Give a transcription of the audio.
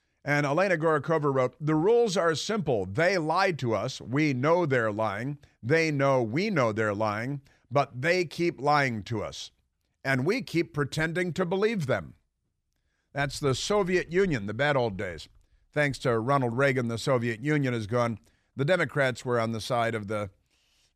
And Elena Gorakova wrote, the rules are simple. They lie to us. We know they're lying. They know we know they're lying, but they keep lying to us. And we keep pretending to believe them. That's the Soviet Union, the bad old days. Thanks to Ronald Reagan, the Soviet Union is gone. The Democrats were on the side of the,